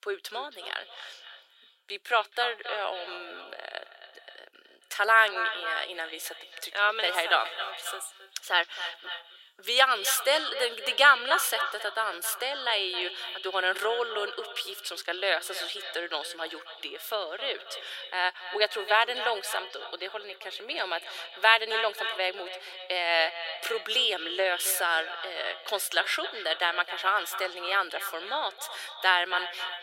på, på utmaningar. Vi pratar eh, om eh, talang innan vi sätter tryck- Ja på dig här, här. i dag. Ja, det gamla sättet att anställa är ju att du har en roll och en uppgift som ska lösas, och så hittar du någon som har gjort det förut. Mm. Eh, och jag tror Världen långsamt, och det håller ni kanske med om, att världen är långsamt på väg mot... Eh, problemlösar eh, konstellationer- där man kanske har anställning i andra format där man